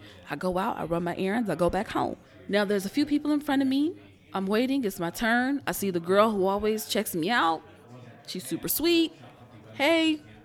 I go out, I run my errands, I go back home. Now there's a few people in front of me. I'm waiting. It's my turn. I see the girl who always checks me out. She's super sweet. Hey,